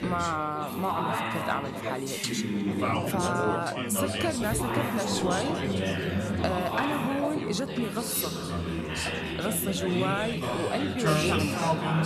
ما ما عمري فكرت أعمل في حالي هيك شيء فسكرنا سكتنا شوي أنا هون إجتني غصة غصة جواي وقلبي وجعني